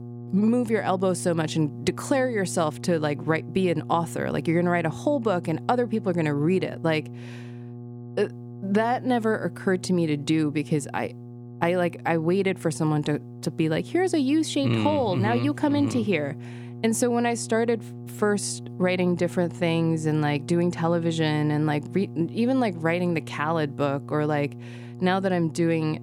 move your elbow so much and declare yourself to like write, be an author. Like you're going to write a whole book and other people are going to read it. Like uh, that never occurred to me to do because I I like I waited for someone to, to be like, here's a U-shaped mm-hmm, hole. Now you come mm-hmm. into here. And so when I started first writing different things and like doing television and like re- even like writing the Khaled book or like now that I'm doing